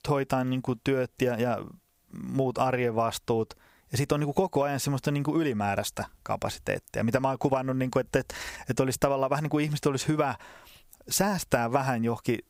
hoitaa niinku työt ja, ja muut arjen vastuut. Ja sitten on niinku koko ajan semmoista niinku ylimääräistä kapasiteettia, mitä mä oon kuvannut, niinku, että et, et olisi tavallaan vähän kuin niinku ihmiset olisi hyvä. Säästää vähän johonkin